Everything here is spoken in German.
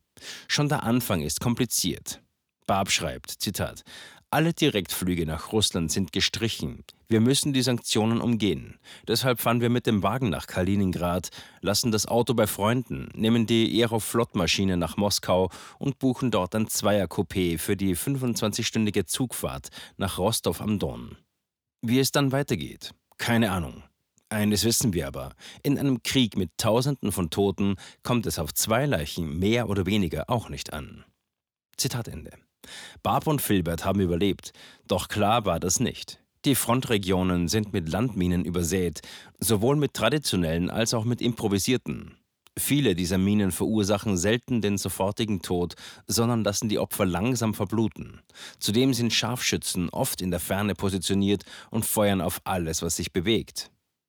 Schon der Anfang ist kompliziert. Barb schreibt, Zitat, Alle Direktflüge nach Russland sind gestrichen. Wir müssen die Sanktionen umgehen. Deshalb fahren wir mit dem Wagen nach Kaliningrad, lassen das Auto bei Freunden, nehmen die Aeroflot-Maschine nach Moskau und buchen dort ein zweier für die 25-stündige Zugfahrt nach Rostov am Don. Wie es dann weitergeht, keine Ahnung. Eines wissen wir aber: In einem Krieg mit Tausenden von Toten kommt es auf zwei Leichen mehr oder weniger auch nicht an. Zitat Ende. Barb und Filbert haben überlebt, doch klar war das nicht. Die Frontregionen sind mit Landminen übersät, sowohl mit traditionellen als auch mit improvisierten. Viele dieser Minen verursachen selten den sofortigen Tod, sondern lassen die Opfer langsam verbluten. Zudem sind Scharfschützen oft in der Ferne positioniert und feuern auf alles, was sich bewegt.